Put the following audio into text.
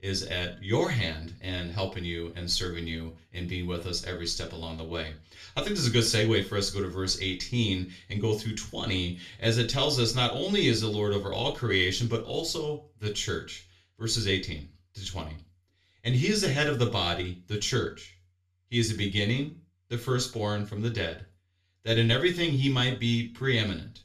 is at your hand and helping you and serving you and being with us every step along the way. I think this is a good segue for us to go to verse 18 and go through 20, as it tells us not only is the Lord over all creation, but also the church. Verses 18 to 20. And he is the head of the body, the church. He is the beginning, the firstborn from the dead. That in everything he might be preeminent.